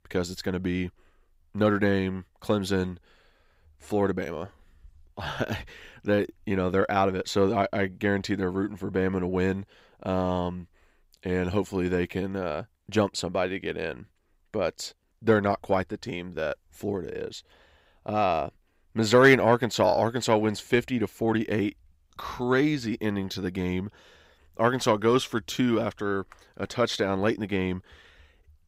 because it's going to be Notre Dame, Clemson, Florida, Bama. they, you know, they're out of it. So I, I guarantee they're rooting for Bama to win, um, and hopefully they can uh, jump somebody to get in. But they're not quite the team that Florida is. Uh, Missouri and Arkansas. Arkansas wins fifty to forty eight crazy ending to the game. Arkansas goes for two after a touchdown late in the game.